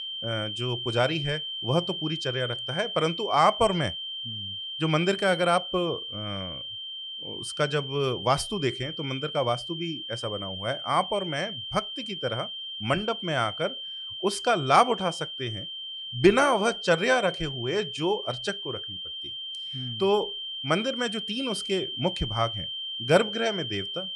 जो पुजारी है वह तो पूरी चर्या रखता है परंतु आप और मैं जो मंदिर का अगर आप उसका जब वास्तु देखें तो मंदिर का वास्तु भी ऐसा बना हुआ है आप और मैं भक्त की तरह मंडप में आकर उसका लाभ उठा सकते हैं बिना वह चर्या रखे हुए जो अर्चक को रखनी पड़ती तो मंदिर में जो तीन उसके मुख्य भाग हैं गर्भगृह में देवता